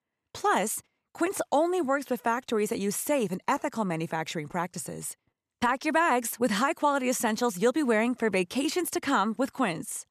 Plus, Quince only works with factories that use safe and ethical manufacturing practices. Pack your bags with high-quality essentials you'll be wearing for vacations to come with Quince.